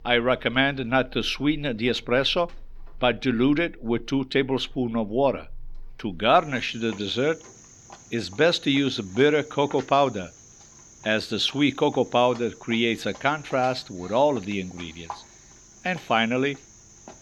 I recommend not to sweeten the espresso but dilute it with two tablespoons of water. To garnish the dessert, it's best to use bitter cocoa powder, as the sweet cocoa powder creates a contrast with all of the ingredients. And finally,